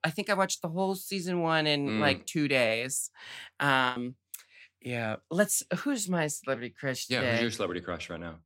I think I watched the whole season one in mm. like two days. Um Yeah. Let's who's my celebrity crush? Yeah, today? who's your celebrity crush right now?